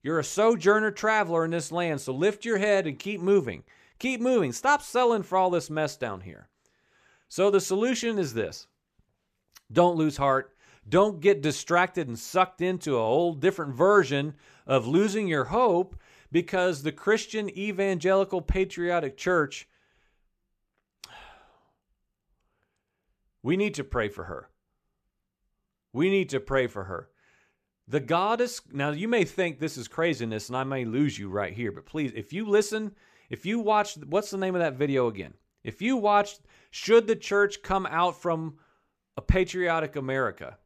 you're a sojourner traveler in this land, so lift your head and keep moving. Keep moving. Stop selling for all this mess down here. So, the solution is this don't lose heart. Don't get distracted and sucked into a whole different version of losing your hope because the Christian Evangelical Patriotic Church, we need to pray for her. We need to pray for her. The goddess, now you may think this is craziness and I may lose you right here, but please, if you listen, if you watch, what's the name of that video again? If you watch, Should the Church Come Out from a Patriotic America?